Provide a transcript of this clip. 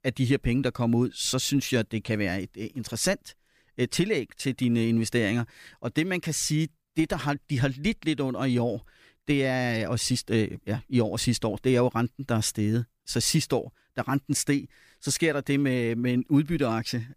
af de her penge, der kommer ud, så synes jeg, det kan være et, et interessant et tillæg til dine investeringer. Og det man kan sige, det der har, de har lidt lidt under i år det er, og sidst, øh, ja, i år, sidste år, det er jo renten, der er steget så sidste år, da renten steg, så sker der det med, med en udbytteaktie.